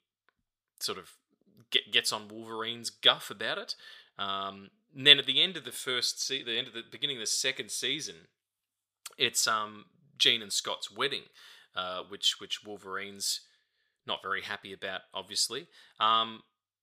sort of get, gets on Wolverine's guff about it. Um, and then at the end of the first se- the end of the beginning of the second season, it's, um, Jean and Scott's wedding, uh, which, which Wolverine's not very happy about, obviously. Um